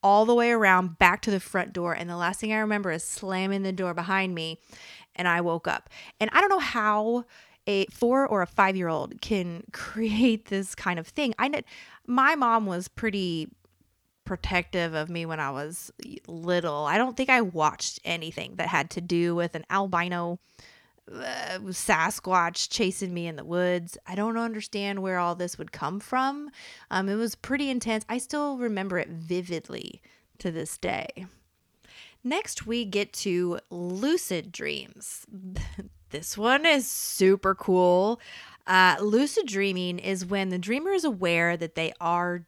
all the way around back to the front door. And the last thing I remember is slamming the door behind me and I woke up. And I don't know how. A four or a five-year-old can create this kind of thing. I, ne- my mom was pretty protective of me when I was little. I don't think I watched anything that had to do with an albino uh, Sasquatch chasing me in the woods. I don't understand where all this would come from. Um, it was pretty intense. I still remember it vividly to this day. Next, we get to lucid dreams. This one is super cool. Uh, lucid dreaming is when the dreamer is aware that they are